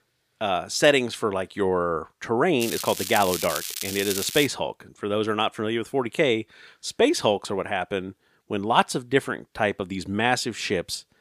uh, settings for like your terrain is called the Gallo dark and it is a space hulk. And for those who are not familiar with 40k, space hulks are what happen when lots of different type of these massive ships